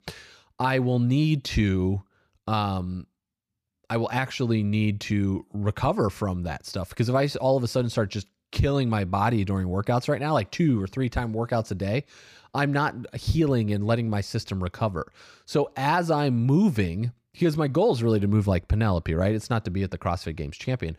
I will need to, um, I will actually need to recover from that stuff. Because if I all of a sudden start just killing my body during workouts right now, like two or three time workouts a day, I'm not healing and letting my system recover. So as I'm moving, because my goal is really to move like penelope right it's not to be at the crossfit games champion